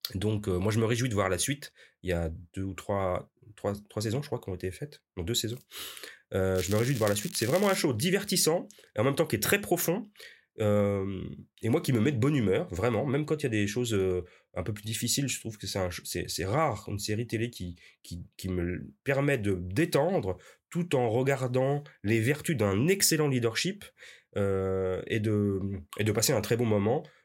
Donc, euh, moi, je me réjouis de voir la suite. Il y a deux ou trois, trois, trois saisons, je crois, qui ont été faites. Non, deux saisons. Euh, je me réjouis de voir la suite. C'est vraiment un show divertissant et en même temps qui est très profond. Euh, et moi qui me met de bonne humeur, vraiment, même quand il y a des choses euh, un peu plus difficiles, je trouve que c'est, un, c'est, c'est rare une série télé qui, qui, qui me permet de détendre tout en regardant les vertus d'un excellent leadership euh, et, de, et de passer un très bon moment.